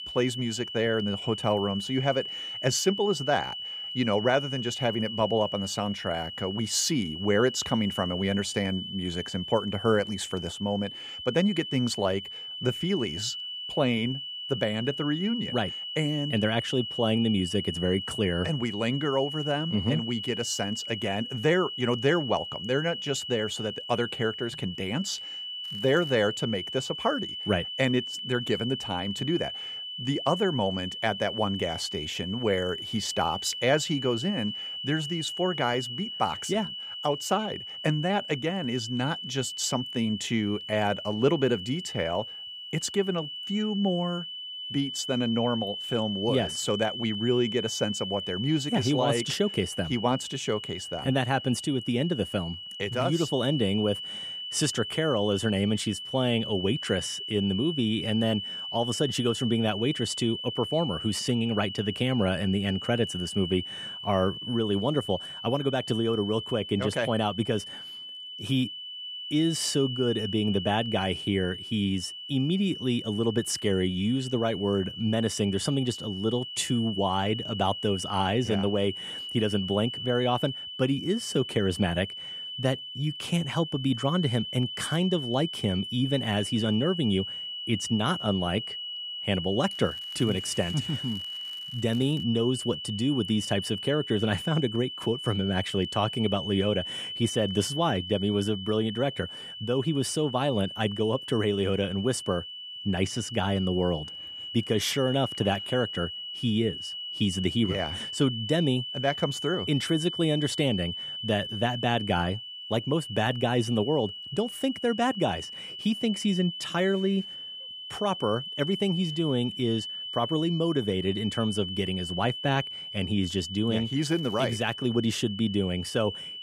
plays music there in the hotel room. So you have it as simple as that. You know, rather than just having it bubble up on the soundtrack, uh, we see where it's coming from and we understand music's important to her at least for this moment. But then you get things like the Feelies playing. The band at the reunion. Right. And And they're actually playing the music. It's very clear. And we linger over them Mm -hmm. and we get a sense again. They're, you know, they're welcome. They're not just there so that the other characters can dance. They're there to make this a party. Right. And it's they're given the time to do that. The other moment at that one gas station where he stops, as he goes in, there's these four guys beatboxing outside. And that again is not just something to add a little bit of detail. It's given a few more beats than a normal film would yes. so that we really get a sense of what their music yeah, is he like. He wants to showcase them. He wants to showcase that, And that happens too at the end of the film. It does. Beautiful ending with Sister Carol is her name and she's playing a waitress in the movie and then all of a sudden she goes from being that waitress to a performer who's singing right to the camera and the end credits of this movie are really wonderful. I want to go back to Leota real quick and just okay. point out because he is so good at being the bad guy here. He's immediately a little bit scary, use the right word, menacing. There's something just a little too wide about those eyes yeah. and the way he doesn't blink very often, but he is so charismatic that you can't help but be drawn to him and kind of like him even as he's unnerving you. It's not unlike Hannibal Lecter to an extent. demi knows what to do with these types of characters and i found a great quote from him actually talking about leota he said this is why demi was a brilliant director though he was so violent i'd go up to ray leota and whisper nicest guy in the world because sure enough to that character he is he's the hero yeah. so demi that comes through intrinsically understanding that that bad guy like most bad guys in the world don't think they're bad guys he thinks he's entirely Proper, everything he's doing is properly motivated in terms of getting his wife back and he's just doing yeah, he's in the right. exactly what he should be doing. So